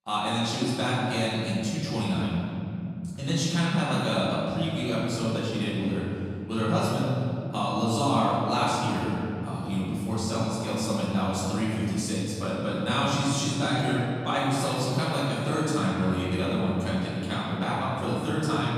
uh, and then she was back again in 229 and then she kind of had like a, a preview episode that she did with her with her husband uh, lazar last year uh, you know, before selling scale summit, and that was three fifty six. But but now she's she's back here by herself. So kind of like the third time, really. The other one kind of didn't count. But back up for the third time,